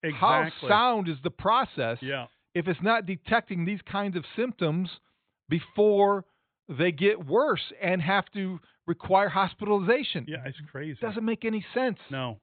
how sound is the process yeah. if it's not detecting these kinds of symptoms before they get worse and have to? Require hospitalization. Yeah, it's crazy. It doesn't make any sense. No,